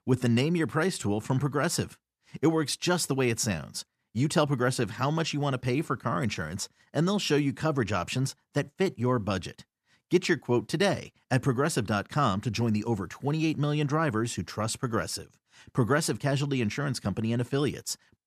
with the Name Your Price tool from Progressive. It works just the way it sounds. You tell Progressive how much you want to pay for car insurance, and they'll show you coverage options that fit your budget. Get your quote today at progressive.com to join the over 28 million drivers who trust Progressive. Progressive Casualty Insurance Company and Affiliates.